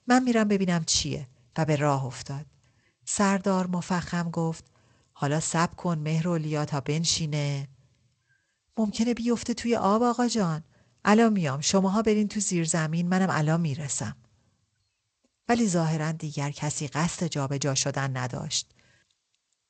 من میرم ببینم چیه و به راه افتاد سردار مفخم گفت حالا سب کن مهر و لیا تا بنشینه ممکنه بیفته توی آب آقا جان الان میام شماها برین تو زیر زمین منم الان میرسم ولی ظاهرا دیگر کسی قصد جابجا جا شدن نداشت.